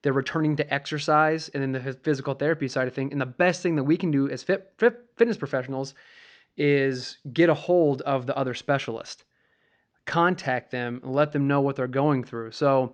the returning to exercise and then the physical therapy side of thing. And the best thing that we can do as fit, fit fitness professionals is get a hold of the other specialist, contact them, and let them know what they're going through. So